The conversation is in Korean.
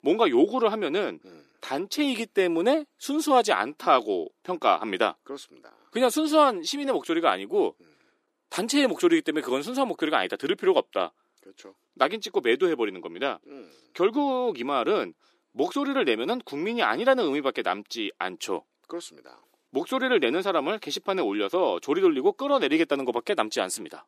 뭔가 요구를 하면은 음. 단체이기 때문에 순수하지 않다고 평가합니다. 니다그렇습 그냥 순수한 시민의 목소리가 아니고 음. 단체의 목소리이기 때문에 그건 순수한 목소리가 아니다. 들을 필요가 없다. 그렇죠. 낙인 찍고 매도해버리는 겁니다. 음. 결국 이 말은 목소리를 내면은 국민이 아니라는 의미밖에 남지 않죠. 그렇습니다. 목소리를 내는 사람을 게시판에 올려서 조리돌리고 끌어내리겠다는 것밖에 남지 않습니다.